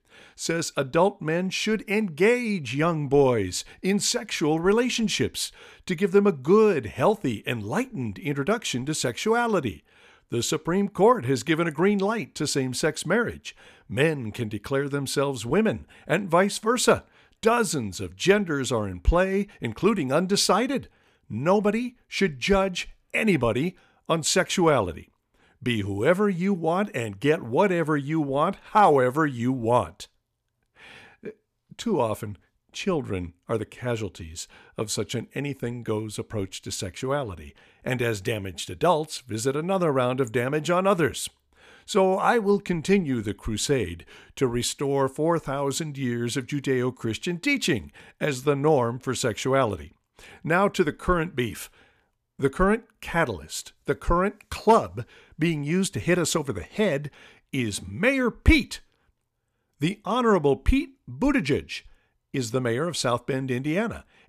Says adult men should engage young boys in sexual relationships to give them a good, healthy, enlightened introduction to sexuality. The Supreme Court has given a green light to same sex marriage. Men can declare themselves women and vice versa. Dozens of genders are in play, including undecided. Nobody should judge anybody on sexuality. Be whoever you want and get whatever you want however you want. Too often, children are the casualties of such an anything goes approach to sexuality, and as damaged adults, visit another round of damage on others. So I will continue the crusade to restore 4,000 years of Judeo Christian teaching as the norm for sexuality. Now to the current beef. The current catalyst, the current club being used to hit us over the head is Mayor Pete. The Honorable Pete Buttigieg is the mayor of South Bend, Indiana,